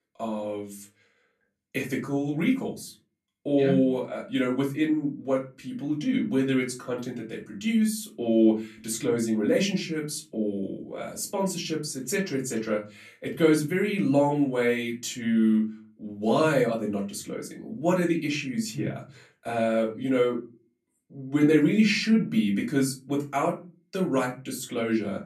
Of ethical recalls, or yeah. uh, you know, within what people do, whether it's content that they produce or disclosing relationships or uh, sponsorships, etc., cetera, etc., cetera, it goes a very long way to why are they not disclosing? What are the issues here? Mm. Uh, you know, when they really should be, because without the right disclosure